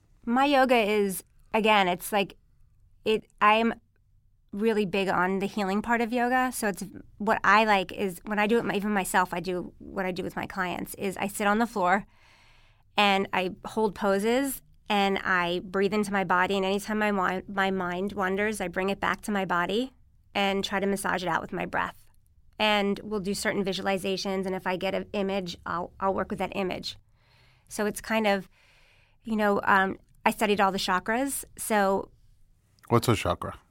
My yoga is again, it's like it. I'm really big on the healing part of yoga, so it's what I like is when I do it, even myself, I do what I do with my clients is I sit on the floor. And I hold poses and I breathe into my body. And anytime my, mi- my mind wanders, I bring it back to my body and try to massage it out with my breath. And we'll do certain visualizations. And if I get an image, I'll, I'll work with that image. So it's kind of, you know, um, I studied all the chakras. So, what's a chakra?